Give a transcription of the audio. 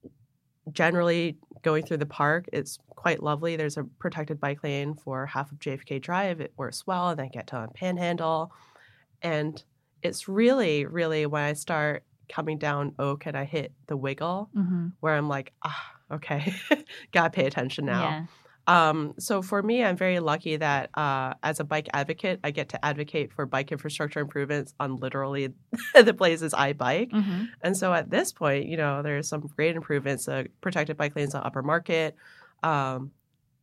generally, going through the park, it's quite lovely. There's a protected bike lane for half of JFK Drive, it works well, and I get to a panhandle. And it's really, really when I start. Coming down Oak, and I hit the wiggle mm-hmm. where I'm like, ah, oh, okay, gotta pay attention now. Yeah. Um, so, for me, I'm very lucky that uh, as a bike advocate, I get to advocate for bike infrastructure improvements on literally the places I bike. Mm-hmm. And so, at this point, you know, there's some great improvements, the protected bike lanes on upper market. Um,